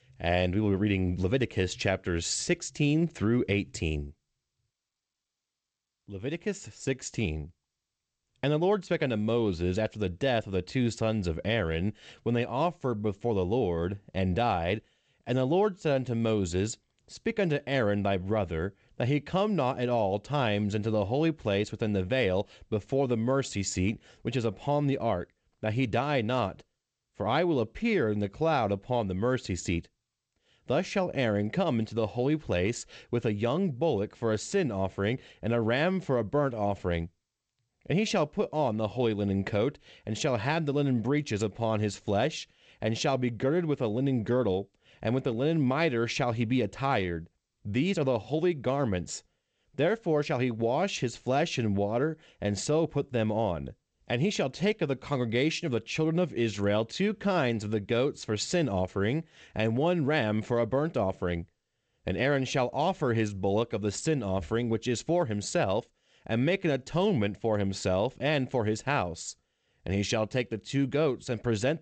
and we will be reading Leviticus chapters 16 through 18. Leviticus 16. And the Lord spake unto Moses after the death of the two sons of Aaron, when they offered before the Lord and died. And the Lord said unto Moses, Speak unto Aaron thy brother, that he come not at all times into the holy place within the veil before the mercy seat which is upon the ark, that he die not. For I will appear in the cloud upon the mercy seat. Thus shall Aaron come into the holy place with a young bullock for a sin offering and a ram for a burnt offering. And he shall put on the holy linen coat, and shall have the linen breeches upon his flesh. And shall be girded with a linen girdle, and with a linen mitre shall he be attired. These are the holy garments. Therefore shall he wash his flesh in water, and so put them on. And he shall take of the congregation of the children of Israel two kinds of the goats for sin offering, and one ram for a burnt offering. And Aaron shall offer his bullock of the sin offering which is for himself, and make an atonement for himself and for his house. And he shall take the two goats and present